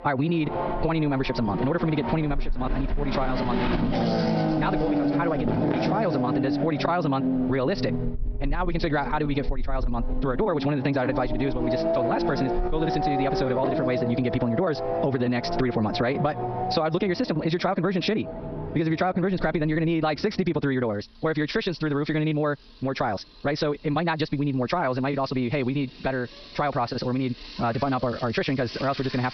all right, we need 20 new memberships a month. In order for me to get 20 new memberships a month, I need 40 trials a month through my doors. Now the goal becomes, how do I get to 40 trials a month? And does 40 trials a month realistic? And now we can figure out how do we get 40 trials a month through our door, which one of the things I'd advise you to do is what we just told the last person is go listen to the episode of all the different ways that you can get people in your doors over the next three to four months right but so i'd look at your system is your trial conversion shitty because if your trial conversion is crappy then you're gonna need like 60 people through your doors or if your attrition is through the roof you're gonna need more more trials right so it might not just be we need more trials it might also be hey we need better trial process or we need uh, to button up our, our attrition because or else we're just going to have